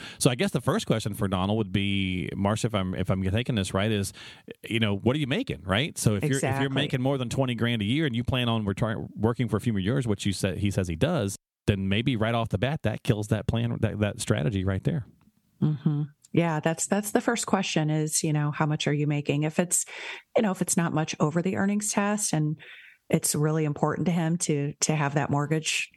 So I guess the first question for Donald would be, Marsh, if I'm if I'm taking this right, is you know, what are you making, right? So if exactly. you're if you're making more than twenty grand a year and you plan on retiring, working for a few more years, which you said he says he does, then maybe right off the bat that kills that plan that that strategy right there. Mm-hmm. Yeah, that's that's the first question. Is you know how much are you making? If it's, you know, if it's not much over the earnings test, and it's really important to him to to have that mortgage,